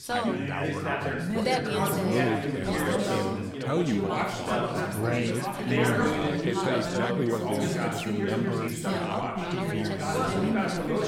i now we're like what six months removed and i can't even tell you what the plot of the movie right. is yeah uh, i can't tell you exactly what it is i just remember not feeling like